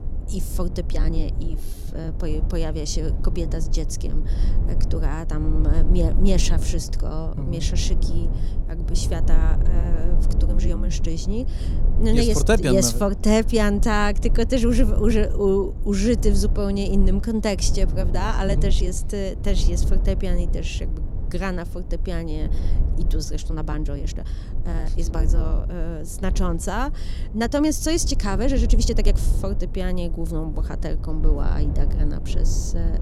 I w fortepianie, i w, pojawia się kobieta z dzieckiem, która tam mie- miesza wszystko, mhm. miesza szyki jakby świata, w którym żyją mężczyźni. No, jest jest, fortepian, jest fortepian, tak, tylko też używa, uży, u, użyty w zupełnie innym kontekście, prawda? Ale mhm. też, jest, też jest fortepian i też jakby. Gra na fortepianie i tu zresztą na banjo jeszcze jest bardzo znacząca. Natomiast co jest ciekawe, że rzeczywiście, tak jak w fortepianie, główną bohaterką była Aida, grana przez